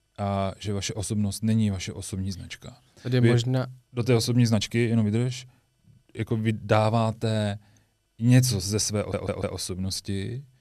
A že vaše osobnost není vaše osobní značka. Tady je vy možná do té osobní značky, jenom, vydrž, jako vy dáváte něco ze své osobnosti,